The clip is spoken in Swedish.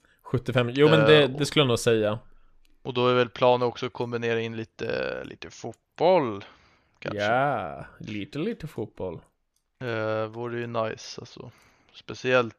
75, jo men det, eh, och, det skulle jag nog säga Och då är väl planen också att kombinera in lite, lite fotboll Ja, yeah, lite lite fotboll eh, Vore ju nice alltså